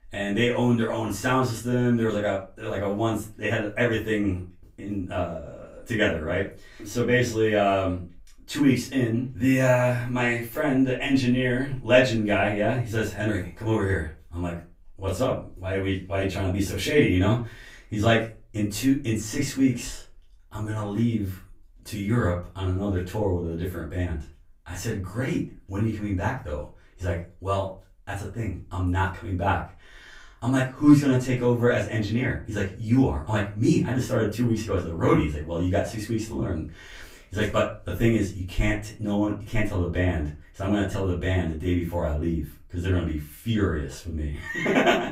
and they owned their own sound system. There was like a like a once they had everything in uh, together, right? So basically, um, two weeks in, the uh, my friend, the engineer, legend guy, yeah, he says, Henry, come over here. I'm like, what's up? Why are we? Why are you trying to be so shady? You know? He's like, in two in six weeks. I'm gonna leave to Europe on another tour with a different band. I said, "Great." When are you coming back, though? He's like, "Well, that's a thing. I'm not coming back." I'm like, "Who's gonna take over as engineer?" He's like, "You are." I'm like, "Me? I just started two weeks ago as a roadie." He's like, "Well, you got six weeks to learn." He's like, "But the thing is, you can't. No one. You can't tell the band because so I'm gonna tell the band the day before I leave because they're gonna be furious with me."